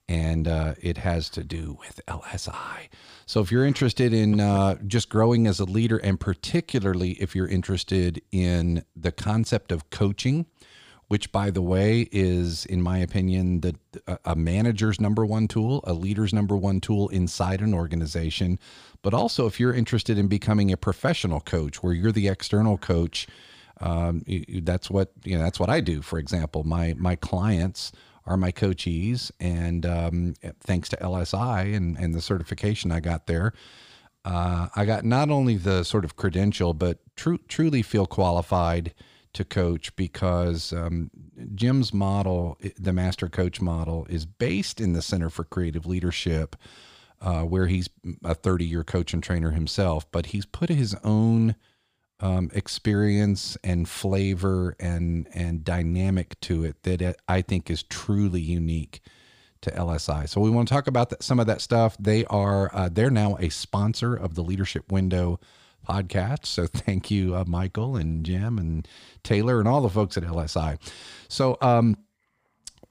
and uh, it has to do with LSI. So, if you're interested in uh, just growing as a leader, and particularly if you're interested in the concept of coaching, which, by the way, is in my opinion, the, a manager's number one tool, a leader's number one tool inside an organization. But also, if you're interested in becoming a professional coach, where you're the external coach, um, that's what you know. That's what I do, for example. My, my clients are my coaches, and um, thanks to LSI and and the certification I got there, uh, I got not only the sort of credential, but tr- truly feel qualified. To coach because um, Jim's model, the master coach model, is based in the Center for Creative Leadership, uh, where he's a 30-year coach and trainer himself. But he's put his own um, experience and flavor and and dynamic to it that I think is truly unique to LSI. So we want to talk about that, some of that stuff. They are uh, they're now a sponsor of the Leadership Window. Podcast. So thank you, uh, Michael and Jim and Taylor and all the folks at LSI. So, um,